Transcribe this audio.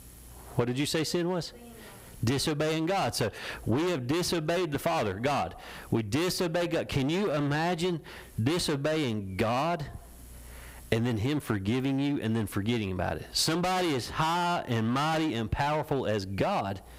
What did you say sin was? Disobeying God. So we have disobeyed the Father, God. We disobey God. Can you imagine disobeying God and then Him forgiving you and then forgetting about it? Somebody as high and mighty and powerful as God,